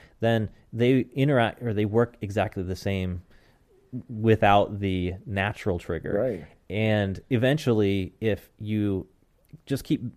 then they interact or they work exactly the same Without the natural trigger. Right. And eventually, if you just keep